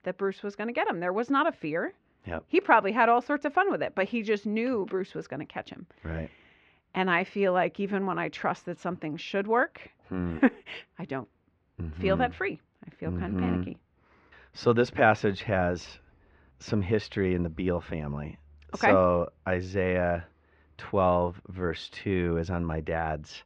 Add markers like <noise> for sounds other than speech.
that Bruce was going to get him. There was not a fear, yep. he probably had all sorts of fun with it, but he just knew Bruce was going to catch him right, and I feel like even when I trust that something should work, hmm. <laughs> I don't mm-hmm. feel that free. I feel mm-hmm. kind of panicky so this passage has some history in the Beale family, okay. so Isaiah. Twelve verse two is on my dad's